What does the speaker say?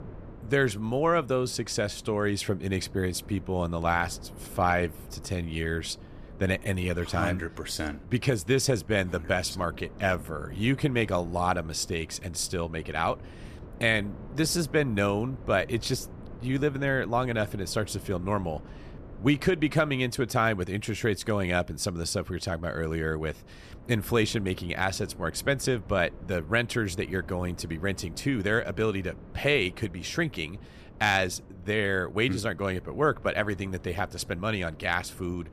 There's more of those success stories from inexperienced people in the last five to 10 years than at any other time. 100%. Because this has been the 100%. best market ever. You can make a lot of mistakes and still make it out. And this has been known, but it's just you live in there long enough and it starts to feel normal we could be coming into a time with interest rates going up and some of the stuff we were talking about earlier with inflation making assets more expensive but the renters that you're going to be renting to their ability to pay could be shrinking as their wages aren't going up at work but everything that they have to spend money on gas food